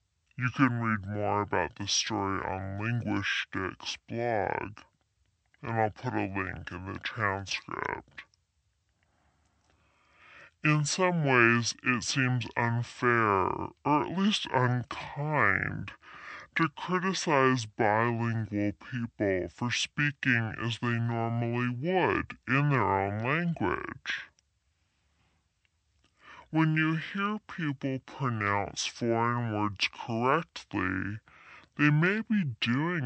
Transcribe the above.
You can read more about the story on Linguistic's blog, and I'll put a link in the transcript. In some ways, it seems unfair, or at least unkind, to criticize bilingual people for speaking as they normally would in their own language. When you hear people pronounce foreign words correctly, they may be